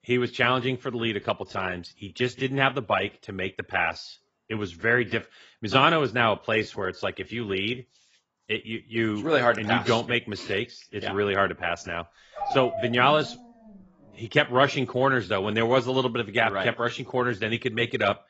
he was challenging for the lead a couple of times. He just didn't have the bike to make the pass. It was very difficult. Misano is now a place where it's like if you lead, it you, you it's really hard, and to pass. you don't make mistakes, it's yeah. really hard to pass now. So Vinales, he kept rushing corners though. When there was a little bit of a gap, he right. kept rushing corners, then he could make it up.